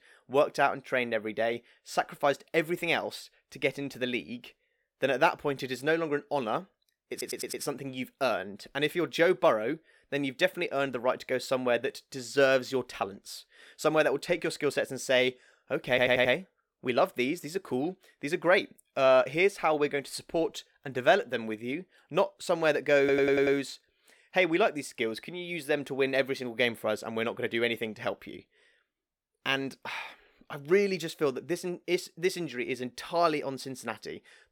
worked out and trained every day sacrificed everything else to get into the league then at that point it is no longer an honour it's something you've earned and if you're joe burrow then you've definitely earned the right to go somewhere that deserves your talents somewhere that will take your skill sets and say okay we love these these are cool these are great uh, here's how we're going to support and develop them with you, not somewhere that goes, "Hey, we like these skills. Can you use them to win every single game for us?" And we're not going to do anything to help you. And uh, I really just feel that this in- is- this injury is entirely on Cincinnati.